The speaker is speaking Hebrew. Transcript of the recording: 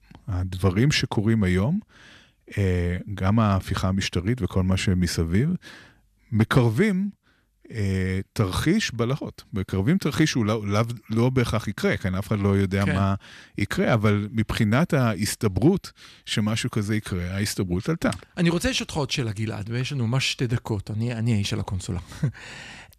שה, שקורים היום, גם ההפיכה המשטרית וכל מה שמסביב, מקרבים. תרחיש בלהות. מקרבים תרחיש שהוא לא, לא, לא בהכרח יקרה, כי אני אף אחד לא יודע כן. מה יקרה, אבל מבחינת ההסתברות שמשהו כזה יקרה, ההסתברות עלתה. אני רוצה לשאול אותך עוד שאלה, גלעד, ויש לנו ממש שתי דקות. אני, אני האיש על הקונסולה.